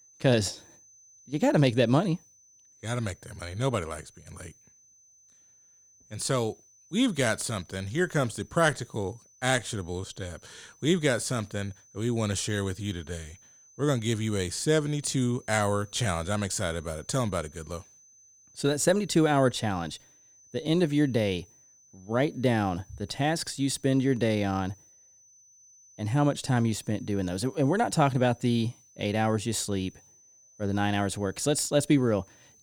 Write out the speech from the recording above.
cause you gotta make that money you gotta make that money nobody likes being late and so we've got something here comes the practical actionable step we've got something that we want to share with you today. We're going to give you a 72-hour challenge. I'm excited about it. Tell them about it, goodlow. So that 72-hour challenge, the end of your day, write down the tasks you spend your day on and how much time you spent doing those. And we're not talking about the eight hours you sleep or the nine hours of work. So let's let's be real.